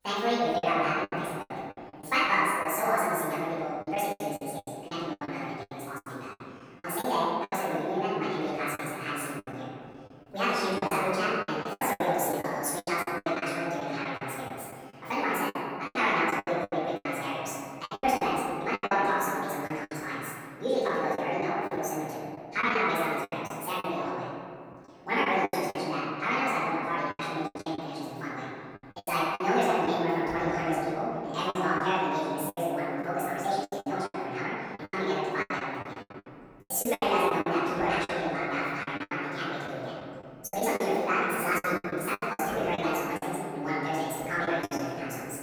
Thankfully, we figured out what happened and fixed it quickly. Despite the bugs, it was so awesome to see younger people, university students in this case, connecting with one another and giving us awesome feedback. On the same day, I hosted a reunion event with my MBA classmates that I hadn't seen for a year. We have a huge WhatsApp group chat, and it felt surreal to see them upload screenshots of who they got matched with during the High Right Now experience. A friend of mine said, "I think High Right Now is a really cool way to break down these barriers. At in-person events, you might not go up and talk to someone based on unconscious bias. You usually talk to those you already know or feel similar to. Hi Right Now breaks down these barriers, serendipity all the way. One of our early users mentioned that Hi Right Now is like going to a party and actually making genuine connections in a fun way. It's like you know there's going to be anywhere from 20 to hundreds of people, and everyone's voluntarily engaging in a series of one on one focused conversations to get to know each other for an hour and coming together to vibe with everyone at the end. It's super energizing knowing that people are actually getting a lot of value from High Right now and they can't wait to do it again. So based on user feedback, since last week, we've decided to host two recurring events on Wednesdays and one on Thursdays to accommodate our users in different time zones.